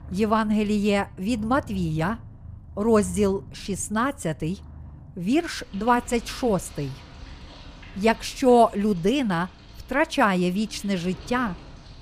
Євангеліє від Матвія, розділ 16, вірш 26. Якщо людина втрачає вічне життя.